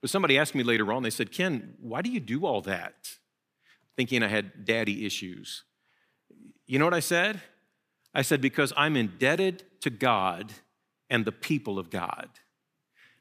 But somebody asked me later on, they said, Ken, why do you do all that? Thinking I had daddy issues. You know what I said? I said, because I'm indebted to God and the people of God.